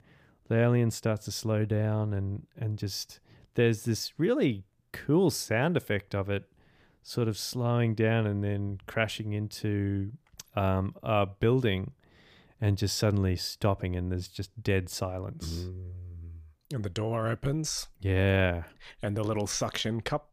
The alien starts to slow down, and and just there's this really cool sound effect of it sort of slowing down and then crashing into a um, building, and just suddenly stopping, and there's just dead silence. Mm. And the door opens. Yeah, and the little suction cup